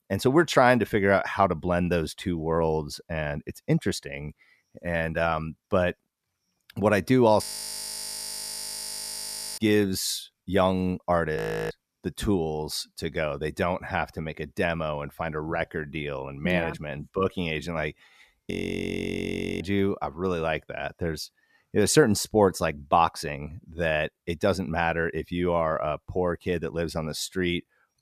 and so we're trying to figure out how to blend those two worlds, and it's interesting, and um, but. What I do also gives young artists the tools to go. They don't have to make a demo and find a record deal and management yeah. and booking agent. Like, if inside you, I really like that. There's there's certain sports like boxing that it doesn't matter if you are a poor kid that lives on the street